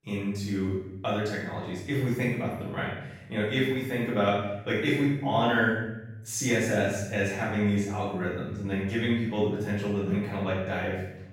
into other technologies if we think about them right. You know, if we think about like if we honor. CSS as having these algorithms, and then giving people the potential to then kind of like dive,